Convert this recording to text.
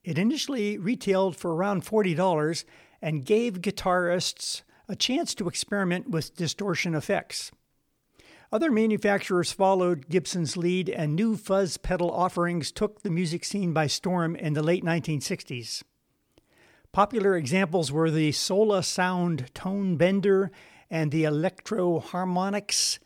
It initially retailed for around forty dollars and gave guitarists a chance to experiment with distortion effects. Other manufacturers followed Gibson's lead, and new fuzz pedal offerings took the music scene by storm in the late nineteen sixties. Popular examples were the Sola Sound Tone Bender and the Electro Harmonix